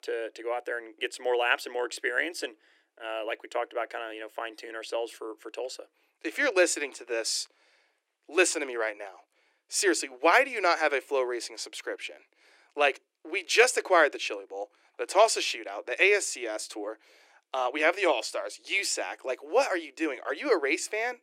to, to go out there and get some more laps and more experience and uh like we talked about kind of, you know, fine tune ourselves for for Tulsa. If you're listening to this, listen to me right now. Seriously, why do you not have a Flow Racing subscription? Like we just acquired the Chili Bowl, the Tulsa Shootout, the ASCS tour, uh, we have the all-stars you sack like what are you doing are you a race fan